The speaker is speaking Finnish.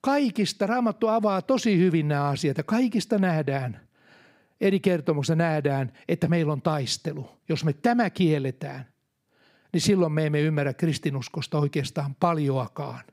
Kaikista, Raamattu avaa tosi hyvin nämä asiat. Kaikista nähdään. Eri kertomuksessa nähdään, että meillä on taistelu. Jos me tämä kielletään, niin silloin me emme ymmärrä kristinuskosta oikeastaan paljoakaan.